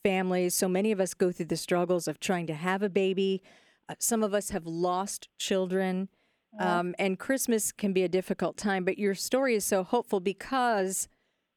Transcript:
families. So many of us go through the struggles of trying to have a baby. Uh, some of us have lost children. Um, mm-hmm. And Christmas can be a difficult time, but your story is so hopeful because